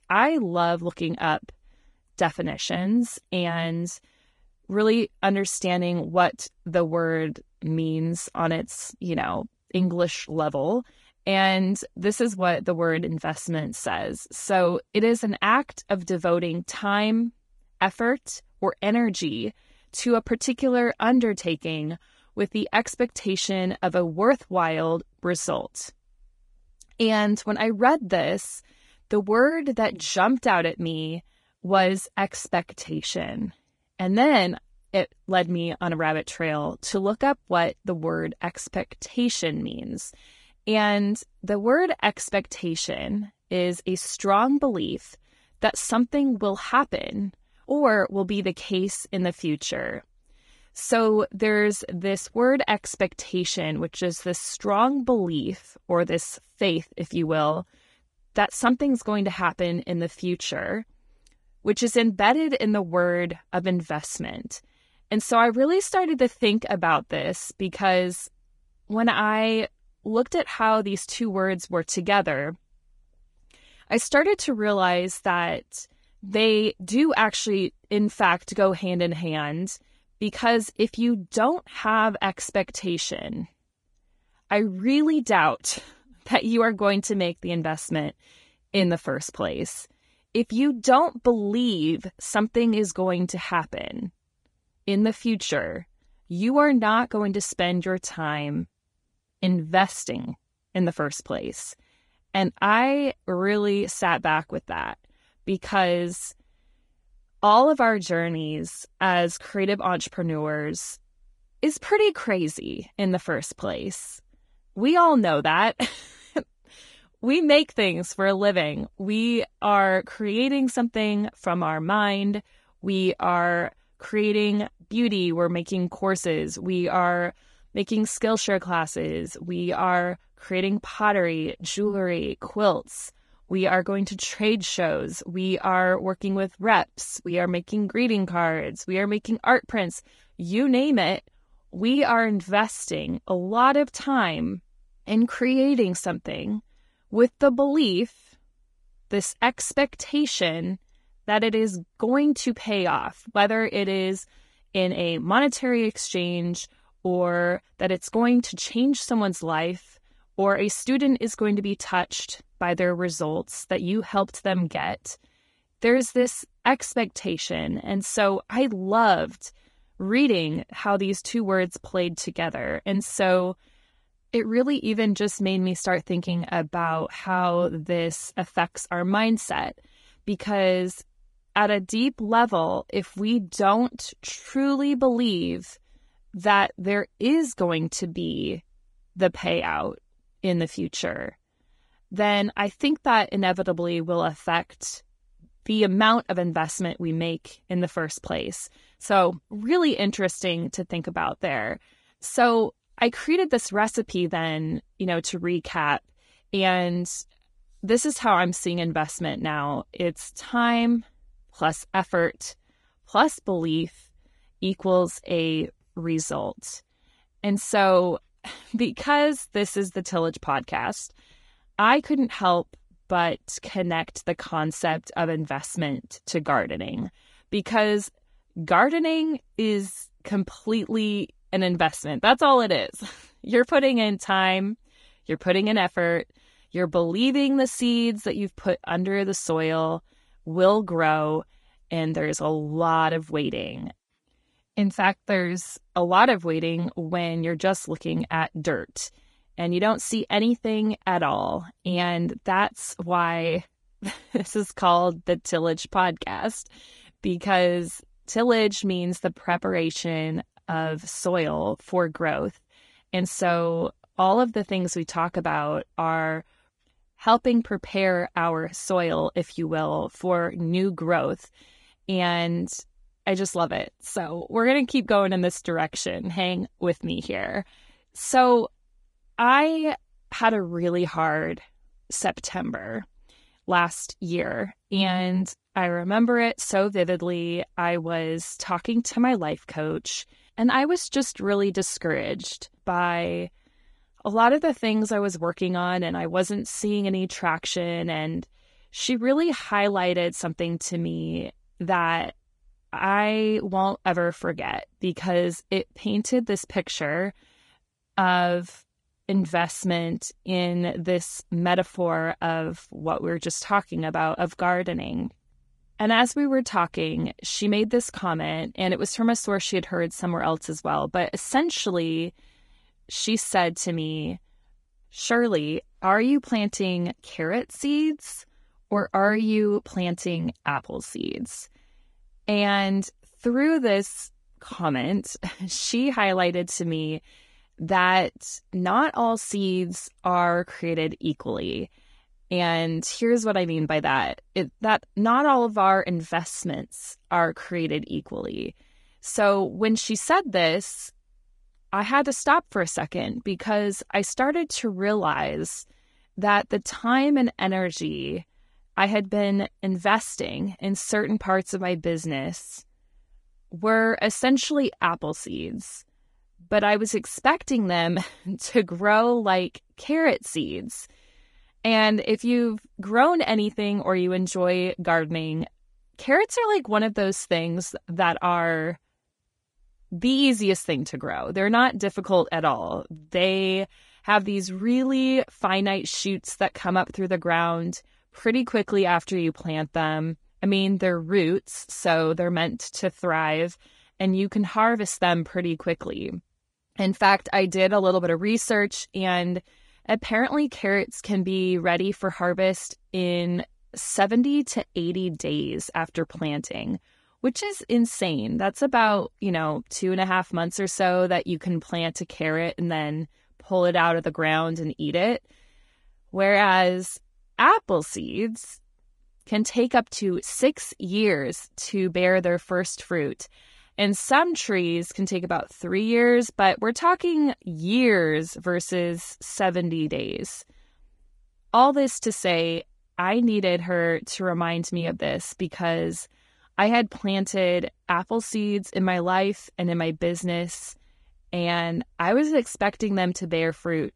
I love looking up definitions and really understanding what the word means on its, you know, English level. And this is what the word investment says. So it is an act of devoting time, effort, or energy to a particular undertaking with the expectation of a worthwhile result. And when I read this, the word that jumped out at me was expectation. And then it led me on a rabbit trail to look up what the word expectation means and the word expectation is a strong belief that something will happen or will be the case in the future so there's this word expectation which is this strong belief or this faith if you will that something's going to happen in the future which is embedded in the word of investment and so i really started to think about this because when i Looked at how these two words were together, I started to realize that they do actually, in fact, go hand in hand. Because if you don't have expectation, I really doubt that you are going to make the investment in the first place. If you don't believe something is going to happen in the future, you are not going to spend your time. Investing in the first place. And I really sat back with that because all of our journeys as creative entrepreneurs is pretty crazy in the first place. We all know that. we make things for a living, we are creating something from our mind, we are creating beauty, we're making courses, we are. Making Skillshare classes, we are creating pottery, jewelry, quilts, we are going to trade shows, we are working with reps, we are making greeting cards, we are making art prints, you name it. We are investing a lot of time in creating something with the belief, this expectation that it is going to pay off, whether it is in a monetary exchange. Or that it's going to change someone's life, or a student is going to be touched by their results that you helped them get. There's this expectation. And so I loved reading how these two words played together. And so it really even just made me start thinking about how this affects our mindset. Because at a deep level, if we don't truly believe, that there is going to be the payout in the future, then I think that inevitably will affect the amount of investment we make in the first place. So, really interesting to think about there. So, I created this recipe then, you know, to recap. And this is how I'm seeing investment now it's time plus effort plus belief equals a. Result. And so, because this is the tillage podcast, I couldn't help but connect the concept of investment to gardening because gardening is completely an investment. That's all it is. You're putting in time, you're putting in effort, you're believing the seeds that you've put under the soil will grow, and there's a lot of waiting. In fact, there's a lot of waiting when you're just looking at dirt and you don't see anything at all. And that's why this is called the Tillage Podcast, because tillage means the preparation of soil for growth. And so all of the things we talk about are helping prepare our soil, if you will, for new growth. And I just love it. So, we're going to keep going in this direction. Hang with me here. So, I had a really hard September last year, and I remember it so vividly. I was talking to my life coach, and I was just really discouraged by a lot of the things I was working on, and I wasn't seeing any traction. And she really highlighted something to me that. I won't ever forget because it painted this picture of investment in this metaphor of what we we're just talking about of gardening. And as we were talking, she made this comment, and it was from a source she had heard somewhere else as well. But essentially, she said to me, Shirley, are you planting carrot seeds or are you planting apple seeds? and through this comment she highlighted to me that not all seeds are created equally and here's what i mean by that it, that not all of our investments are created equally so when she said this i had to stop for a second because i started to realize that the time and energy I had been investing in certain parts of my business were essentially apple seeds, but I was expecting them to grow like carrot seeds. And if you've grown anything or you enjoy gardening, carrots are like one of those things that are the easiest thing to grow. They're not difficult at all. They have these really finite shoots that come up through the ground pretty quickly after you plant them i mean they're roots so they're meant to thrive and you can harvest them pretty quickly in fact i did a little bit of research and apparently carrots can be ready for harvest in 70 to 80 days after planting which is insane that's about you know two and a half months or so that you can plant a carrot and then pull it out of the ground and eat it whereas Apple seeds can take up to six years to bear their first fruit. And some trees can take about three years, but we're talking years versus 70 days. All this to say, I needed her to remind me of this because I had planted apple seeds in my life and in my business, and I was expecting them to bear fruit